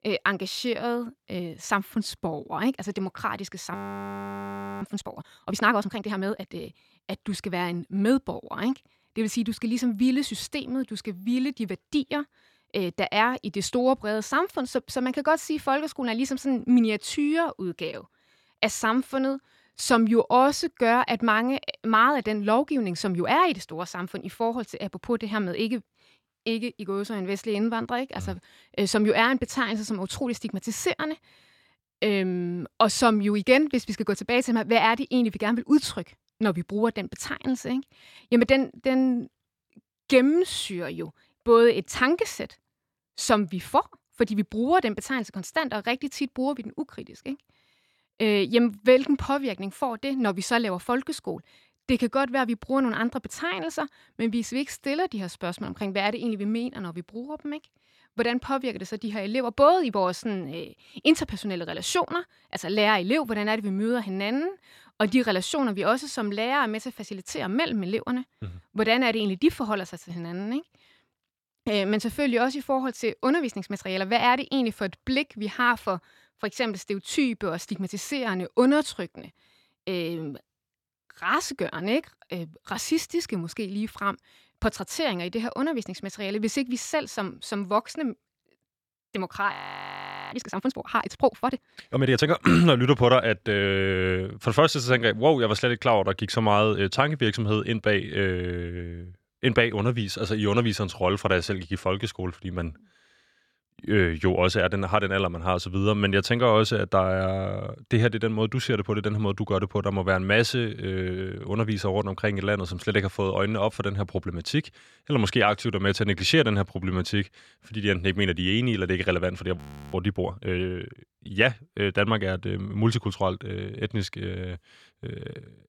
øh, engagerede øh, samfundsborgere, ikke? altså demokratiske samfundsborgere. Og vi snakker også omkring det her med, at, øh, at du skal være en medborger. Ikke? Det vil sige, at du skal ligesom ville systemet, du skal ville de værdier, øh, der er i det store brede samfund. Så, så man kan godt sige, at folkeskolen er ligesom sådan en miniatyrudgave af samfundet som jo også gør, at mange, meget af den lovgivning, som jo er i det store samfund i forhold til på det her med ikke ikke i går så en vestlig indvandrer, ikke? Altså, som jo er en betegnelse, som er utrolig stigmatiserende, øhm, og som jo igen, hvis vi skal gå tilbage til mig, hvad er det egentlig, vi gerne vil udtrykke, når vi bruger den betegnelse? Ikke? Jamen, den, den gennemsyrer jo både et tankesæt, som vi får, fordi vi bruger den betegnelse konstant, og rigtig tit bruger vi den ukritisk. Ikke? Øh, jamen hvilken påvirkning får det, når vi så laver folkeskol? Det kan godt være, at vi bruger nogle andre betegnelser, men hvis vi ikke stiller de her spørgsmål omkring, hvad er det egentlig, vi mener, når vi bruger dem ikke? Hvordan påvirker det så de her elever, både i vores sådan æh, interpersonelle relationer, altså lærer-elev, hvordan er det, vi møder hinanden, og de relationer, vi også som lærer er med til at facilitere mellem eleverne, hvordan er det egentlig, de forholder sig til hinanden ikke? Øh, men selvfølgelig også i forhold til undervisningsmaterialer, hvad er det egentlig for et blik, vi har for. For eksempel stereotype og stigmatiserende, undertrykkende, øh, ikke, øh, racistiske måske lige frem, portrætteringer i det her undervisningsmateriale, hvis ikke vi selv som, som voksne demokratiske samfundsborger har et sprog for det. Og med det, jeg tænker, når jeg lytter på dig, at øh, for det første, så tænker jeg, wow, jeg var slet ikke klar over, at der gik så meget øh, tankevirksomhed ind bag, øh, ind bag undervis, altså i underviserens rolle, fra da jeg selv gik i folkeskole, fordi man... Øh, jo, også er den, har den alder, man har osv., men jeg tænker også, at der er. Det her det er den måde, du ser det på, det er den her måde, du gør det på. Der må være en masse øh, undervisere rundt omkring i landet, som slet ikke har fået øjnene op for den her problematik, eller måske aktivt er med til at negligere den her problematik, fordi de enten ikke mener, at de er enige, eller det er ikke relevant for det, hvor de bor. Øh, ja, øh, Danmark er et øh, multikulturelt øh, etnisk. Øh,